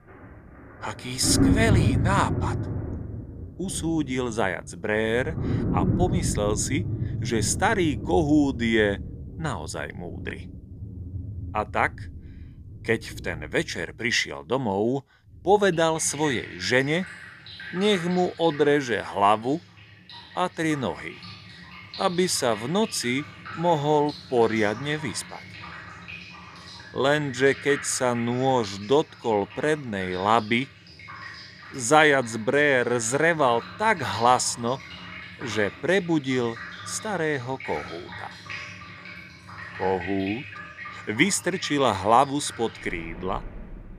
Aký skvelý nápad, usúdil zajac Brér a pomyslel si, že starý kohúd je naozaj múdry. A tak, keď v ten večer prišiel domov, povedal svojej žene: Nech mu odreže hlavu a tri nohy, aby sa v noci mohol poriadne vyspať. Lenže keď sa nôž dotkol prednej laby, zajac Brer zreval tak hlasno, že prebudil starého kohúta. Kohút, vystrčila hlavu spod krídla,